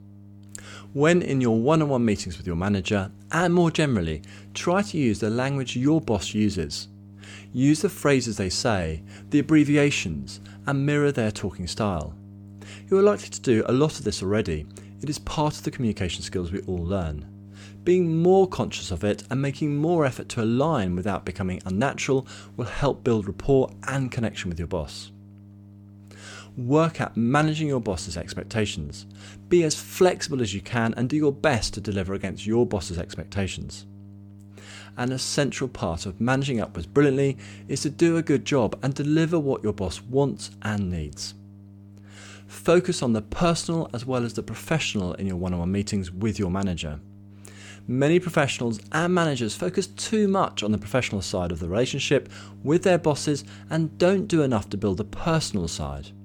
When in your one on one meetings with your manager, and more generally, try to use the language your boss uses. Use the phrases they say, the abbreviations, and mirror their talking style. You are likely to do a lot of this already, it is part of the communication skills we all learn. Being more conscious of it and making more effort to align without becoming unnatural will help build rapport and connection with your boss. Work at managing your boss's expectations. Be as flexible as you can and do your best to deliver against your boss's expectations. An essential part of managing upwards brilliantly is to do a good job and deliver what your boss wants and needs. Focus on the personal as well as the professional in your one-on-one meetings with your manager. Many professionals and managers focus too much on the professional side of the relationship with their bosses and don't do enough to build the personal side.